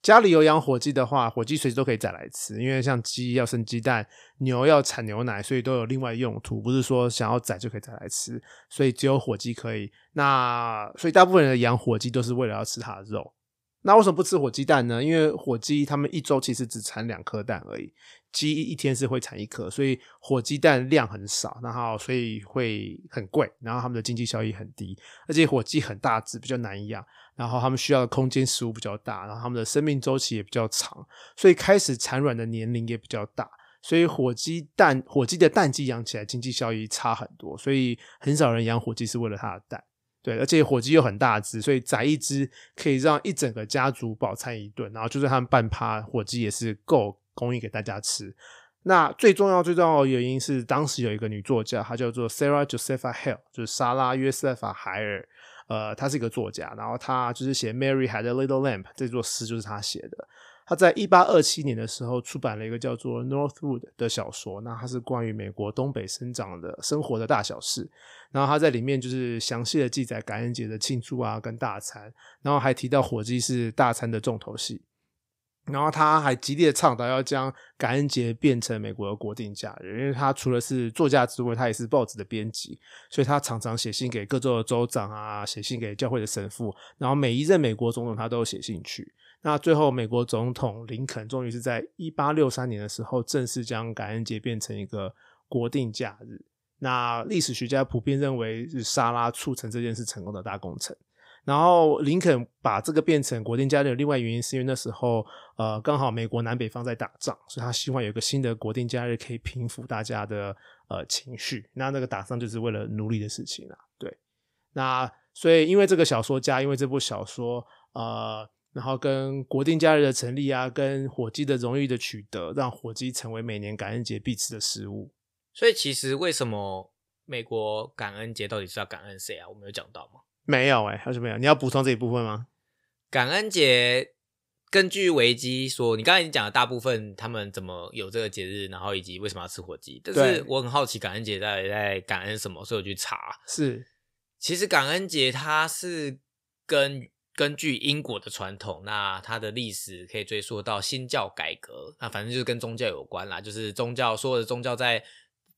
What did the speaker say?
家里有养火鸡的话，火鸡随时都可以宰来吃，因为像鸡要生鸡蛋，牛要产牛奶，所以都有另外用途，不是说想要宰就可以宰来吃。所以只有火鸡可以。那所以大部分人的养火鸡都是为了要吃它的肉。那为什么不吃火鸡蛋呢？因为火鸡它们一周其实只产两颗蛋而已。鸡一天是会产一颗，所以火鸡蛋量很少，然后所以会很贵，然后他们的经济效益很低，而且火鸡很大只，比较难养，然后他们需要的空间食物比较大，然后他们的生命周期也比较长，所以开始产卵的年龄也比较大，所以火鸡蛋火鸡的蛋鸡养起来经济效益差很多，所以很少人养火鸡是为了它的蛋，对，而且火鸡又很大只，所以宰一只可以让一整个家族饱餐一顿，然后就算他们半趴火鸡也是够。供应给大家吃。那最重要、最重要的原因是，当时有一个女作家，她叫做 Sarah j o s e p h e Hale，就是莎拉约瑟夫海尔。呃，她是一个作家，然后她就是写《Mary Had a Little l a m p 这首诗，就是她写的。她在一八二七年的时候出版了一个叫做《Northwood》的小说，那它是关于美国东北生长的生活的大小事。然后她在里面就是详细的记载感恩节的庆祝啊，跟大餐，然后还提到火鸡是大餐的重头戏。然后他还极力的倡导要将感恩节变成美国的国定假日，因为他除了是作家之外，他也是报纸的编辑，所以他常常写信给各州的州长啊，写信给教会的神父，然后每一任美国总统他都有写信去。那最后美国总统林肯终于是在一八六三年的时候正式将感恩节变成一个国定假日。那历史学家普遍认为是莎拉促成这件事成功的大功臣。然后林肯把这个变成国定假日的另外原因，是因为那时候呃刚好美国南北方在打仗，所以他希望有个新的国定假日可以平复大家的呃情绪。那那个打仗就是为了奴隶的事情啊，对。那所以因为这个小说家，因为这部小说啊、呃，然后跟国定假日的成立啊，跟火鸡的荣誉的取得，让火鸡成为每年感恩节必吃的食物。所以其实为什么美国感恩节到底是要感恩谁啊？我没有讲到吗？没有哎、欸，还是没有什么你要补充这一部分吗？感恩节，根据维基说，你刚才经讲的大部分他们怎么有这个节日，然后以及为什么要吃火鸡，但是我很好奇感恩节到底在感恩什么，所以我去查。是，其实感恩节它是根根据英国的传统，那它的历史可以追溯到新教改革，那反正就是跟宗教有关啦，就是宗教所有的宗教在